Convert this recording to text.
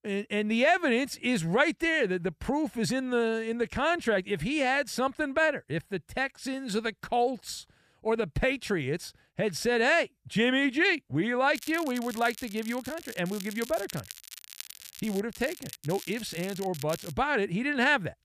And the evidence is right there. That the proof is in the in the contract. If he had something better, if the Texans or the Colts or the Patriots had said, "Hey, Jimmy G, we like you. We would like to give you a contract, and we'll give you a better contract," he would have taken it. No ifs, ands, or buts about it. He didn't have that.